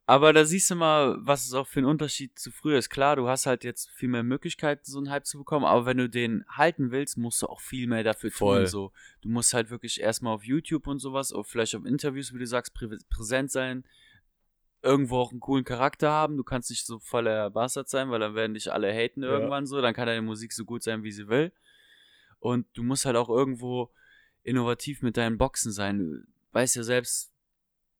Aber da siehst du mal, was es auch für einen Unterschied zu früher ist. Klar, du hast halt jetzt viel mehr Möglichkeiten, so einen Hype zu bekommen. Aber wenn du den halten willst, musst du auch viel mehr dafür Voll. tun. So. Du musst halt wirklich erstmal auf YouTube und sowas, oder vielleicht auf Interviews, wie du sagst, prä- präsent sein. Irgendwo auch einen coolen Charakter haben. Du kannst nicht so voller Bastard sein, weil dann werden dich alle haten ja. irgendwann so. Dann kann deine Musik so gut sein, wie sie will. Und du musst halt auch irgendwo innovativ mit deinen Boxen sein. Du weißt ja selbst,